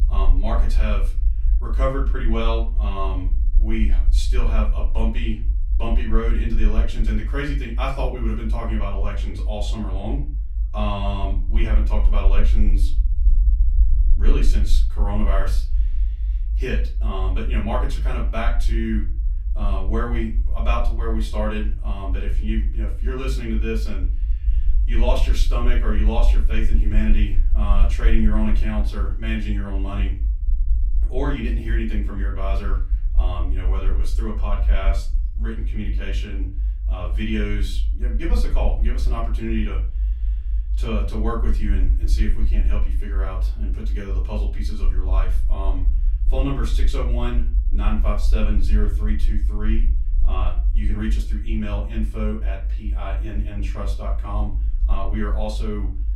um, markets have recovered pretty well. Um, we still have a bumpy bumpy road into the elections, and the crazy thing I thought we would have been talking about elections all summer long. Um, we haven't talked about elections really since coronavirus hit um, but you know markets are kind of back to uh where we about to where we started um but if you know if you're listening to this and you lost your stomach or you lost your faith in humanity uh trading your own accounts or managing your own money or you didn't hear anything from your advisor um you know whether it was through a podcast written communication uh videos you know give us a call give us an opportunity to to to work with you and, and see if we can't help you figure out and put together the puzzle pieces of your life um, phone number six Oh one nine five seven zero three two three. 957 you can reach us through email info at pinn uh, we are also